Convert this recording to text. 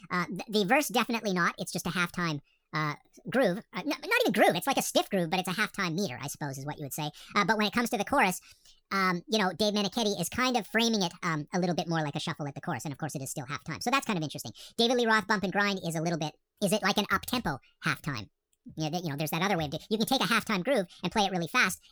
uh, th- the verse definitely not. It's just a halftime. Uh, groove uh, no, not even groove it's like a stiff groove but it's a half time meter i suppose is what you would say uh, but when it comes to the chorus um, you know dave manicetti is kind of framing it um, a little bit more like a shuffle at the chorus and of course it is still half time so that's kind of interesting david lee roth bump and grind is a little bit is it like an up tempo half time you know there's that other way of doing you can take a half time groove and play it really fast